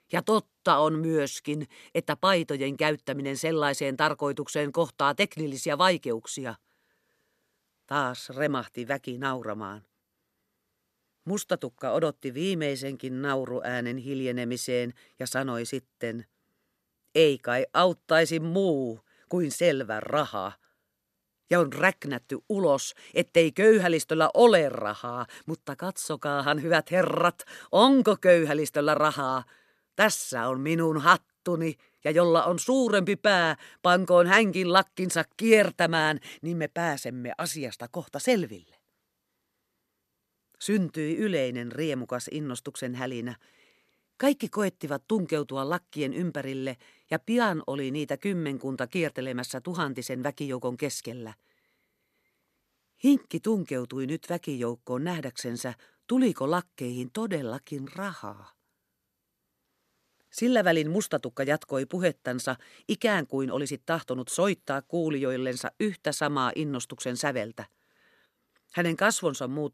Ja totta on myöskin, että paitojen käyttäminen sellaiseen tarkoitukseen kohtaa teknillisiä vaikeuksia. Taas remahti väki nauramaan. Mustatukka odotti viimeisenkin nauruäänen hiljenemiseen ja sanoi sitten ei kai auttaisi muu kuin selvä raha. Ja on räknätty ulos, ettei köyhälistöllä ole rahaa, mutta katsokaahan, hyvät herrat, onko köyhälistöllä rahaa. Tässä on minun hattuni, ja jolla on suurempi pää, pankoon hänkin lakkinsa kiertämään, niin me pääsemme asiasta kohta selville. Syntyi yleinen riemukas innostuksen hälinä, kaikki koettivat tunkeutua lakkien ympärille ja pian oli niitä kymmenkunta kiertelemässä tuhantisen väkijoukon keskellä. Hinkki tunkeutui nyt väkijoukkoon nähdäksensä, tuliko lakkeihin todellakin rahaa. Sillä välin mustatukka jatkoi puhettansa, ikään kuin olisi tahtonut soittaa kuulijoillensa yhtä samaa innostuksen säveltä. Hänen kasvonsa